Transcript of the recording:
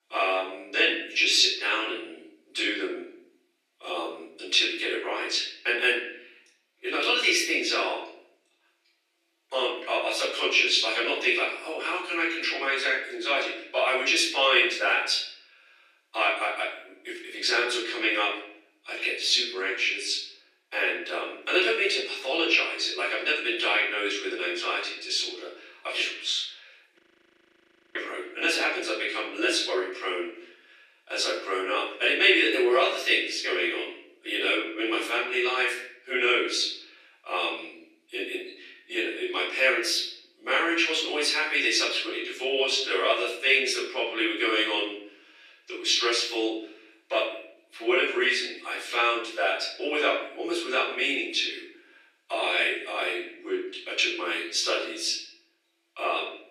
Um, then you just sit down and do them um, until you get it right. And and you know, a lot of these things are. Aren't, are, are subconscious. Like I'm not thinking, like, oh, how can I control my anxiety? But I would just find that, I, I, I if, if exams were coming up, I'd get super anxious, and um, and I don't mean to pathologize it. Like I've never been diagnosed with an anxiety disorder. I'm just s- prone. And as it happens, I've become less worry prone as I've grown up. And it may be that there were other things going on, you know, in my family life. Who knows? Um, in In you know, my parents' marriage wasn't always happy. They subsequently divorced. There were other things that probably were going on that were stressful, but for whatever reason, I found that, all without, almost without meaning to, I I would I took my studies uh,